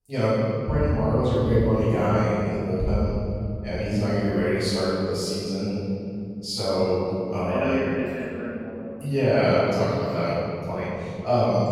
you know Brandon Morrow's your big money guy in the bullpen, and he's not going to be ready to start the season. So um, I know you're a big fan of Brandon Morrow. Yeah, I've talked about that plenty.